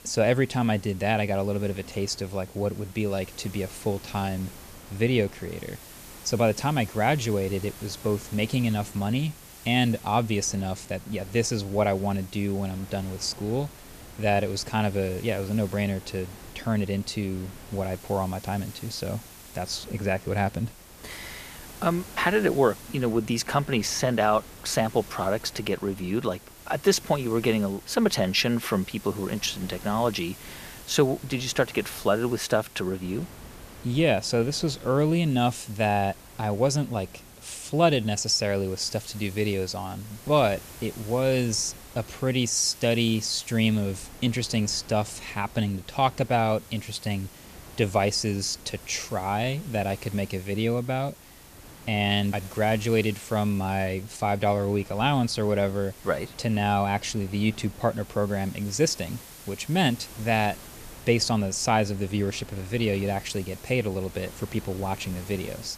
so every time i did that i got a little bit of a taste of like what it would be like to be a full-time video creator so by the time i graduated it was both making enough money and obvious enough that yeah this is what i want to do when i'm done with school that it was kind of a yeah it was a no-brainer to turn it into what i pour all my time into so that's exactly what happened. Um, how did it work? You know, would these companies send out sample products to get reviewed? Like at this point, you were getting a, some attention from people who were interested in technology. So, did you start to get flooded with stuff to review? Yeah. So this was early enough that I wasn't like flooded necessarily with stuff to do videos on, but it was a pretty steady stream of interesting stuff happening to talk about interesting. Devices to try that I could make a video about, and I'd graduated from my five dollar a week allowance or whatever right. to now actually the YouTube Partner Program existing, which meant that based on the size of the viewership of a video, you'd actually get paid a little bit for people watching the videos.